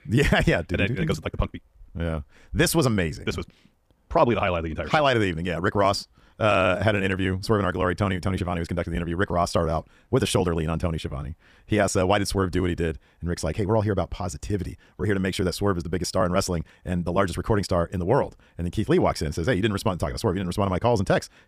then it, doo, and doo. it goes with like the punk beat yeah this was amazing this was probably the highlight of the entire show. highlight of the evening yeah rick ross uh, had an interview swerving sort of our glory tony tony shivani was conducting the interview rick ross started out with a shoulder lean on Tony Schiavone. He asks, uh, why did Swerve do what he did? And Rick's like, hey, we're all here about positivity. We're here to make sure that Swerve is the biggest star in wrestling and the largest recording star in the world. And then Keith Lee walks in and says, hey, you didn't respond to talking to Swerve. You didn't respond to my calls and texts.